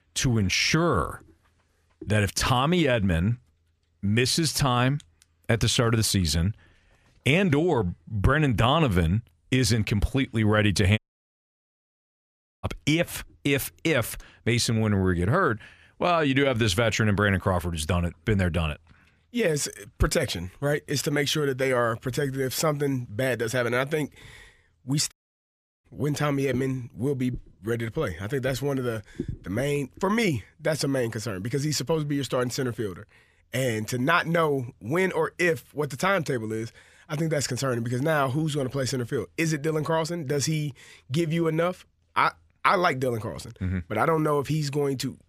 to ensure that if tommy edmond misses time at the start of the season and or brennan donovan isn't completely ready to handle shortstop if if if mason windeater get hurt well you do have this veteran and brandon crawford who's done it been there done it yes yeah, protection right it's to make sure that they are protected if something bad does happen And i think we still when tommy edmond will be Ready to play. I think that's one of the, the main—for me, that's a main concern because he's supposed to be your starting center fielder. And to not know when or if what the timetable is, I think that's concerning because now who's going to play center field? Is it Dylan Carlson? Does he give you enough? I, I like Dylan Carlson, mm-hmm. but I don't know if he's going to—